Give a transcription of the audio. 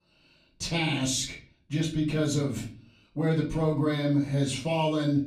task just because of where the program has fallen.